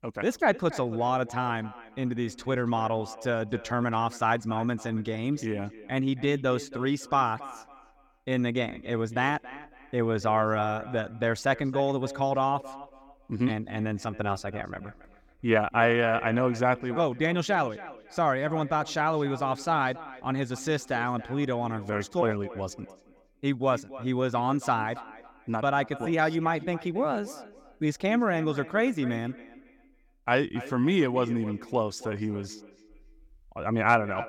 Okay, this guy puts a lot of time into these twitter models to determine offsides moments in games. Yeah. And he did those three spots in the game. It was yeah. that it was our uh, the, their second goal that was called off. Mm-hmm. And and then something else I can't remember. Yeah, I uh, I know exactly. Oh, Daniel Shalloway. Sorry, everyone thought Shalloway was offside on his assist to Alan Polito on our Very first goal, clearly, court. it wasn't. He wasn't. He was onside. Not but I could was. see how you might think he was. These camera angles are crazy, man. I, for me, it wasn't even close that he was, I mean, I don't know